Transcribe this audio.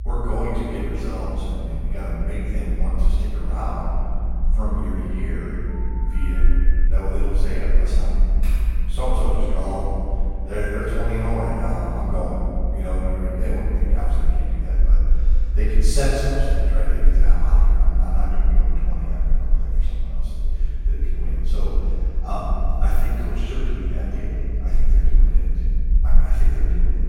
we're going to get results, and, and got to make them want to stick around from year to year. Via that way, they don't say, "Listen, I'm so and so just called. They're they're 20 and 0 right now. I'm going. You know, and they won't, Obviously, they can't do that, but they can sense those things, right? They can say, "I'm out of here. I'm, I'm not going to be over 20. I'm going to go play for someone else that that can win." So. Um, I think coaches are doing that daily. I think they're doing it. I mean, I think they're doing it